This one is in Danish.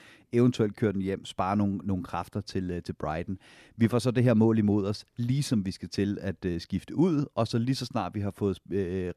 eventuelt kørte den hjem, spare nogle, nogle kræfter til øh, til Brighton. Vi får så det her mål imod os, ligesom vi skal til at øh, skifte ud, og så lige så snart vi har fået øh,